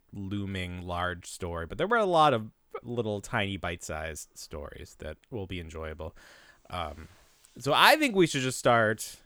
looming large story but there were a lot of little tiny bite-sized stories that will be enjoyable um, so i think we should just start